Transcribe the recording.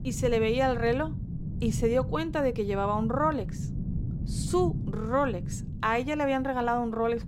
y se le veía el reloj y se dio cuenta de que llevaba un Rolex. Su Rolex. A ella le habían regalado un Rolex